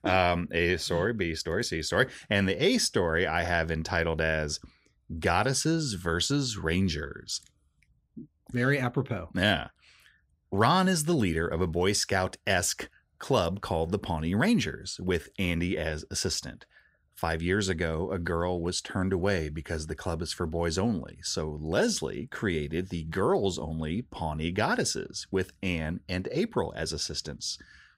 Um, a story, B story, C story. And the A story I have entitled as Goddesses versus Rangers. Very apropos. Yeah. Ron is the leader of a Boy Scout esque club called the Pawnee Rangers, with Andy as assistant. Five years ago, a girl was turned away because the club is for boys only. So Leslie created the girls only Pawnee Goddesses, with Anne and April as assistants.